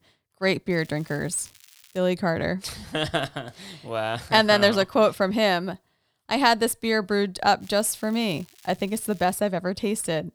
great beer drinkers, Billy Carter. wow. And then there's a quote from him. I had this beer brewed up just for me i think it's the best i've ever tasted